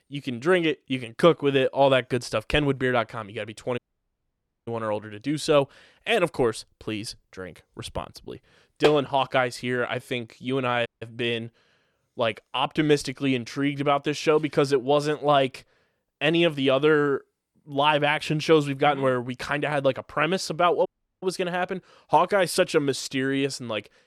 you can drink it you can cook with it all that good stuff kenwoodbeer.com you got to be 21 or older to do so and of course please drink responsibly dylan hawkeye's here i think you and i have been like optimistically intrigued about this show because it wasn't like any of the other live action shows we've gotten mm-hmm. where we kind of had like a premise about what was gonna happen hawkeye's such a mysterious and like